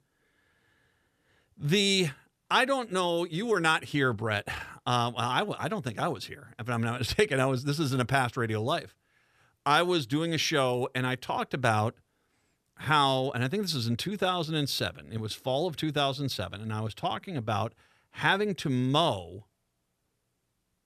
The, i don't know. you were not here, brett. Uh, I, w- I don't think i was here. If i'm not mistaken. i was this is in a past radio life. i was doing a show and i talked about how, and i think this was in 2007, it was fall of 2007, and i was talking about having to mow